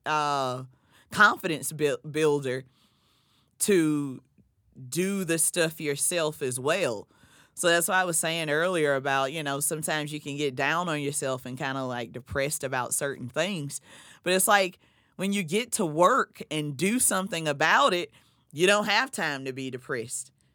uh, confidence builder to do the stuff yourself as well. So that's what I was saying earlier about you know sometimes you can get down on yourself and kind of like depressed about certain things, but it's like when you get to work and do something about it, you don't have time to be depressed.